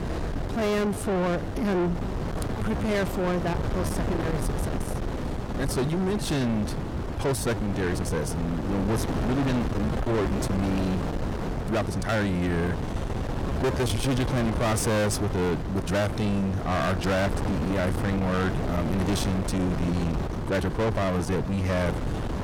plan for and prepare for that post-secondary success and so you mentioned post-secondary success and you know, what's really been important to me throughout this entire year with the strategic planning process with a, with drafting our, our draft dei framework um, in addition to the graduate profiles that we have